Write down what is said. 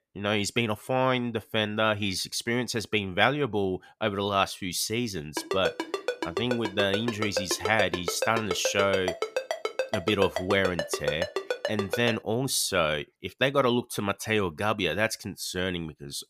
know, he's been a fine defender. His experience has been valuable over the last few seasons, but I think with the injuries he's had, he's starting to show a bit of wear and tear. And then also, if they got to look to Matteo Gabbia, that's concerning because